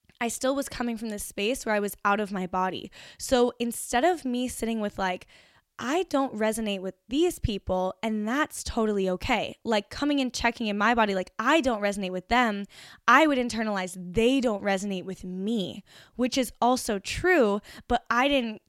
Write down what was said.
I still was coming from this space where I was out of my body. So instead of me sitting with, like, I don't resonate with these people, and that's totally okay, like coming and checking in my body, like, I don't resonate with them, I would internalize they don't resonate with me, which is also true, but I didn't